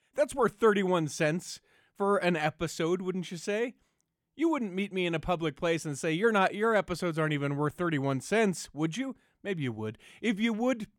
that's worth 31 cents for an episode wouldn't you say you wouldn't meet me in a public place and say you're not your episodes aren't even worth 31 cents would you maybe you would if you would